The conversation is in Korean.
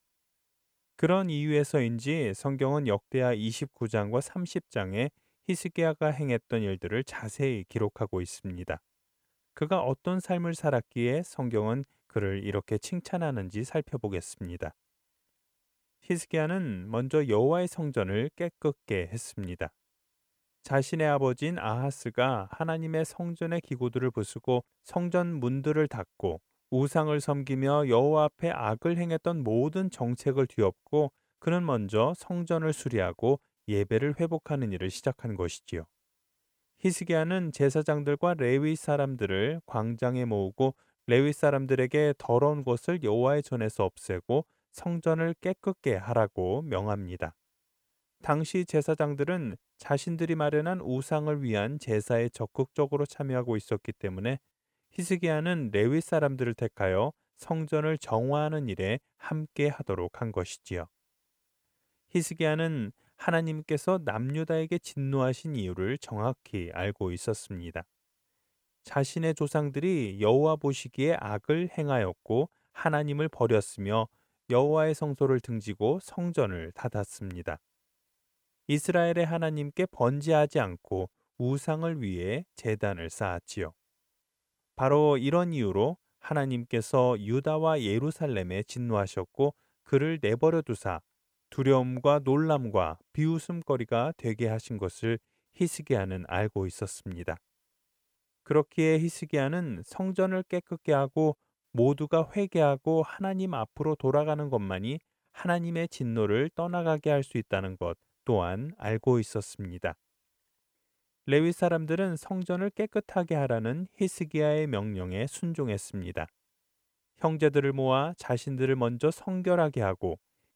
그런 이유에서인지 성경은 역대하 29장과 30장에 히스기야가 행했던 일들을 자세히 기록하고 있습니다. 그가 어떤 삶을 살았기에 성경은 그를 이렇게 칭찬하는지 살펴보겠습니다. 히스기야는 먼저 여호와의 성전을 깨끗게 했습니다. 자신의 아버지인 아하스가 하나님의 성전의 기구들을 부수고 성전 문들을 닫고, 우상을 섬기며 여호와 앞에 악을 행했던 모든 정책을 뒤엎고 그는 먼저 성전을 수리하고 예배를 회복하는 일을 시작한 것이지요. 히스기야는 제사장들과 레위 사람들을 광장에 모으고 레위 사람들에게 더러운 것을 여호와의 전에서 없애고 성전을 깨끗게 하라고 명합니다. 당시 제사장들은 자신들이 마련한 우상을 위한 제사에 적극적으로 참여하고 있었기 때문에 히스기야는 레위 사람들을 택하여 성전을 정화하는 일에 함께하도록 한 것이지요. 히스기야는 하나님께서 남유다에게 진노하신 이유를 정확히 알고 있었습니다. 자신의 조상들이 여호와 보시기에 악을 행하였고 하나님을 버렸으며 여호와의 성소를 등지고 성전을 닫았습니다. 이스라엘의 하나님께 번지하지 않고 우상을 위해 재단을 쌓았지요. 바로 이런 이유로 하나님께서 유다와 예루살렘에 진노하셨고 그를 내버려 두사 두려움과 놀람과 비웃음거리가 되게 하신 것을 히스기아는 알고 있었습니다. 그렇기에 히스기아는 성전을 깨끗게 하고 모두가 회개하고 하나님 앞으로 돌아가는 것만이 하나님의 진노를 떠나가게 할수 있다는 것 또한 알고 있었습니다. 레위 사람들은 성전을 깨끗하게 하라는 히스기야의 명령에 순종했습니다. 형제들을 모아 자신들을 먼저 성결하게 하고